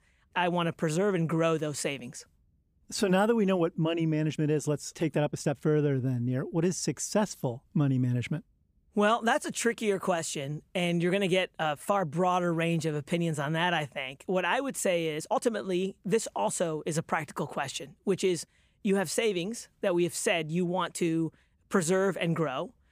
I want to preserve and grow those savings. So now that we know what money management is, let's take that up a step further, then, Nier. What is successful money management? Well, that's a trickier question, and you're going to get a far broader range of opinions on that, I think. What I would say is ultimately, this also is a practical question, which is you have savings that we have said you want to preserve and grow.